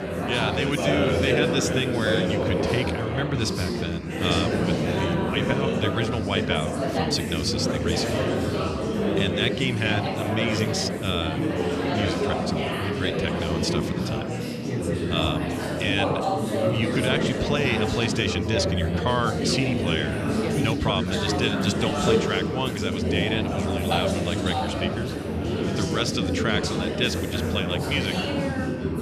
and they would do, uh, they had this thing where you could take, I remember this back then uh, with the Wipeout, the original Wipeout from Cygnosis, right. the racing game. And that game had amazing uh, music tracks on it, really great techno and stuff for the time. Um, and you could actually play a PlayStation disc in your car CD player. Yes. No problem. It just did it. Just don't play track one because that was data and it was really loud and would like wreck your speakers but the rest of the tracks on that disc would just play like music